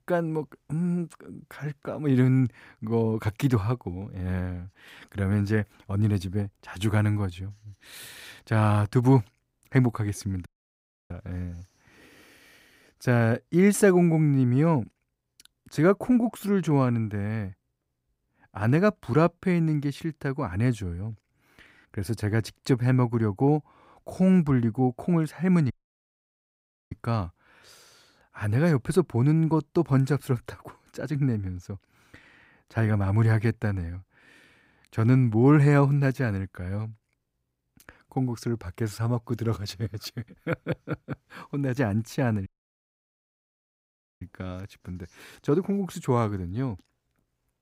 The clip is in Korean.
뭐, 음, 갈까? 뭐 이런 거 같기도 하고, 예. 그러면 이제 언니네 집에 자주 가는 거죠. 자, 두부, 행복하겠습니다. 예. 자, 1400 님이요. 제가 콩국수를 좋아하는데 아내가 불 앞에 있는 게 싫다고 안 해줘요. 그래서 제가 직접 해먹으려고 콩 불리고 콩을 삶으니까 아 내가 옆에서 보는 것도 번잡스럽다고 짜증내면서 자기가 마무리하겠다네요 저는 뭘 해야 혼나지 않을까요 콩국수를 밖에서 사먹고 들어가셔야지 혼나지 않지 않을까 싶은데 저도 콩국수 좋아하거든요